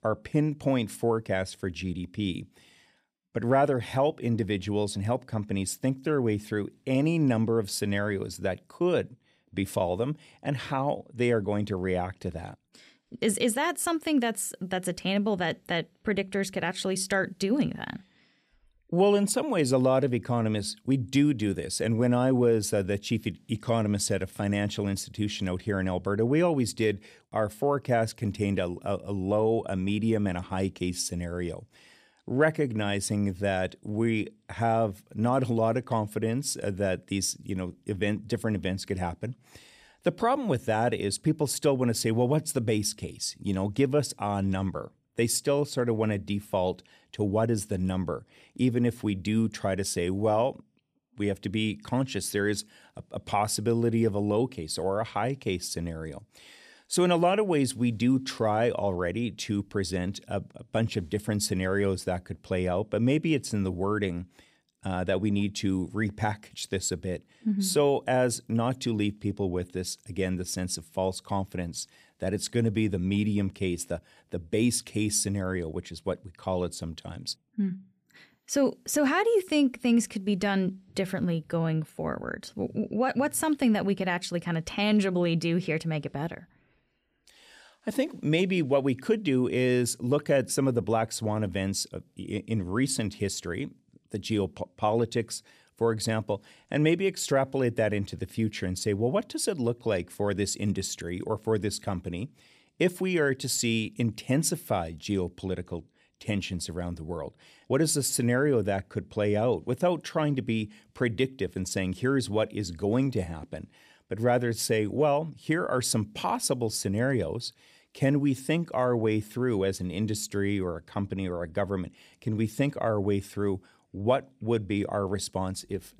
our pinpoint forecast for GDP, but rather help individuals and help companies think their way through any number of scenarios that could befall them and how they are going to react to that. Is is that something that's that's attainable that, that predictors could actually start doing that? Well, in some ways, a lot of economists we do do this. And when I was uh, the chief e- economist at a financial institution out here in Alberta, we always did our forecast contained a, a, a low, a medium, and a high case scenario, recognizing that we have not a lot of confidence that these you know event different events could happen. The problem with that is people still want to say, well, what's the base case? You know, give us a number. They still sort of want to default to what is the number, even if we do try to say, well, we have to be conscious there is a possibility of a low case or a high case scenario. So, in a lot of ways, we do try already to present a bunch of different scenarios that could play out, but maybe it's in the wording. Uh, that we need to repackage this a bit, mm-hmm. so as not to leave people with this again the sense of false confidence that it's going to be the medium case, the the base case scenario, which is what we call it sometimes. Mm-hmm. So, so how do you think things could be done differently going forward? What what's something that we could actually kind of tangibly do here to make it better? I think maybe what we could do is look at some of the black swan events of, in, in recent history. The geopolitics, for example, and maybe extrapolate that into the future and say, well, what does it look like for this industry or for this company if we are to see intensified geopolitical tensions around the world? What is the scenario that could play out without trying to be predictive and saying, here's is what is going to happen, but rather say, well, here are some possible scenarios. Can we think our way through as an industry or a company or a government? Can we think our way through? What would be our response if